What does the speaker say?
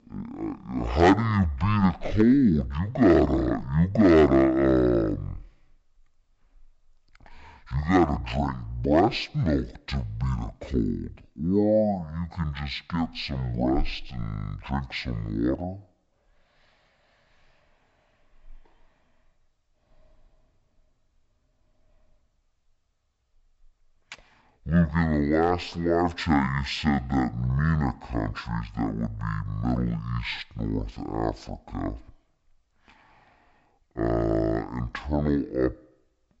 how do you beat a cold? You gotta, you gotta, um, you got to drink breast milk to beat a cold, or you can just get some rest and drink some water. Luke, in the last live chat, you said that MENA countries, that would be Middle East, North Africa, uh, internal op-